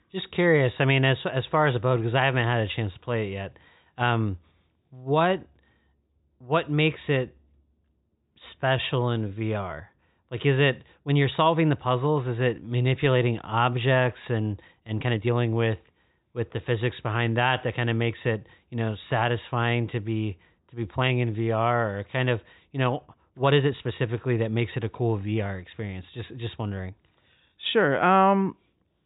just curious i mean as, as far as Abode, boat because i haven't had a chance to play it yet um, what what makes it special in vr like is it when you're solving the puzzles is it manipulating objects and and kind of dealing with with the physics behind that, that kind of makes it, you know, satisfying to be, to be playing in VR or kind of, you know, what is it specifically that makes it a cool VR experience? Just, just wondering. Sure. Um,